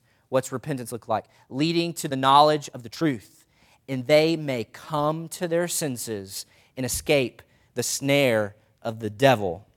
What's repentance look like? Leading to the knowledge of the truth, and they may come to their senses and escape the snare of the devil,